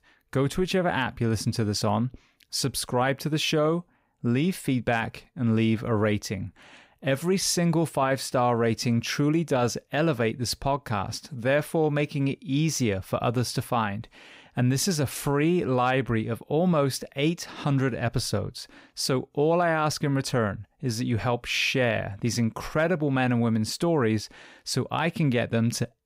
Go to whichever app you listen to this on. Subscribe to the show. Leave feedback and leave a rating. Every single five-star rating truly does elevate this podcast, therefore making it easier for others to find. And this is a free library of almost 800 episodes. So all I ask in return is that you help share these incredible men and women's stories, so I can get them to